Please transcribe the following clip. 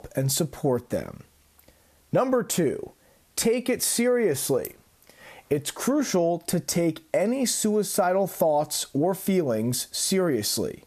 and support them. Number two, take it seriously. It's crucial to take any suicidal thoughts or feelings seriously.